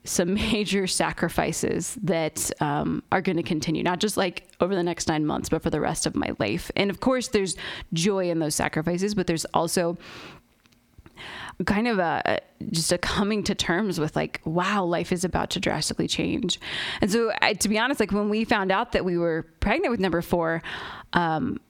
some major sacrifices that um, are going to continue not just like over the next nine months but for the rest of my life and of course there's joy in those sacrifices but there's also Kind of a just a coming to terms with like wow life is about to drastically change, and so I, to be honest like when we found out that we were pregnant with number four, um